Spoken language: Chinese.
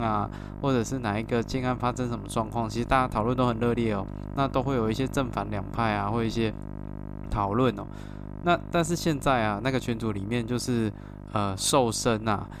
啊，或者是哪一个建案发生什么状况，其实大家讨论都很热烈哦。那都会有一些正反两派啊，会一些讨论哦。那但是现在啊，那个群主里面就是呃瘦身呐，